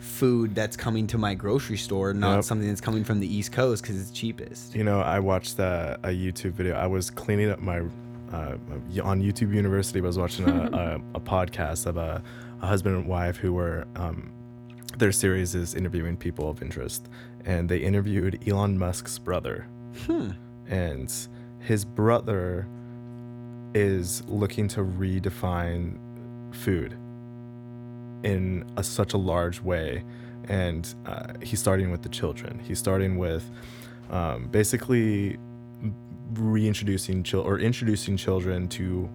food that's coming to my grocery store, not yep. something that's coming from the East Coast because it's cheapest. You know, I watched uh, a YouTube video. I was cleaning up my, uh, my on YouTube University, but I was watching a, a, a podcast of a, a husband and wife who were, um, their series is interviewing people of interest. And they interviewed Elon Musk's brother. Hmm. And his brother is looking to redefine food in a, such a large way and uh, he's starting with the children he's starting with um, basically reintroducing children or introducing children to